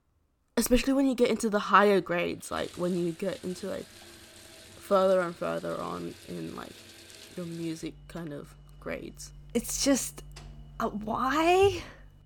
especially when you get into the higher grades. Like when you get into like further and further on in like your music kind of grades. It's just uh, why